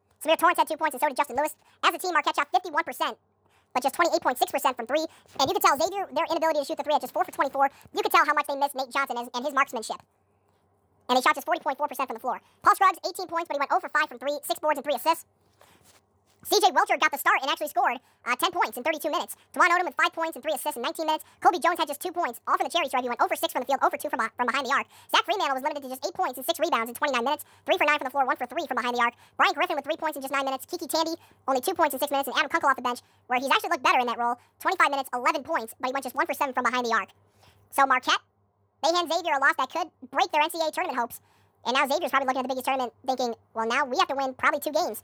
Samir Torrance had 2 points, and so did Justin Lewis. As a team, Marquette shot 51%, but just 28.6% from 3. And you could tell Xavier, their inability to shoot the 3 at just 4 for 24. You could tell how much they missed Nate Johnson and his marksmanship. And they shot just 40.4% from the floor. Paul Scruggs, 18 points, but he went 0 for 5 from three, six boards and three assists. CJ Welcher got the start and actually scored uh, 10 points in 32 minutes. Tuan Odom with five points and three assists in 19 minutes. Colby Jones had just two points, all from the charity stripe. He went 0 for six from the field, 0 for two from be- from behind the arc. Zach Freemantle was limited to just eight points and six rebounds in 29 minutes, three for nine from the floor, one for three from behind the arc. Brian Griffin with three points in just nine minutes. Kiki Tandy, only two points in six minutes. And Adam Kunkel off the bench, where he's actually looked better in that role. 25 minutes, 11 points, but he went just one for seven from behind the arc. So Marquette, they hand Xavier a loss that could break their NCAA tournament hopes. And now Xavier is probably looking at the Big East tournament, thinking, well, now we have to win probably two games